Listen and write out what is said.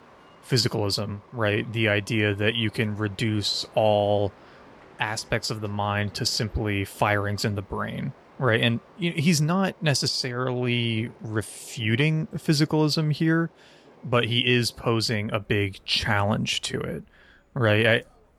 physicalism, right? The idea that you can reduce all aspects of the mind to simply firings in the brain, right? And he's not necessarily refuting physicalism here, but he is posing a big challenge to it, right? I,